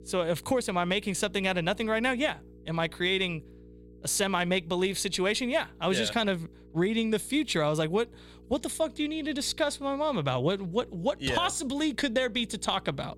so of course am i making something out of nothing right now yeah am i creating a semi make believe situation yeah i was yeah. just kind of reading the future i was like what what the fuck do you need to discuss with my mom about what what what yeah. possibly could there be to talk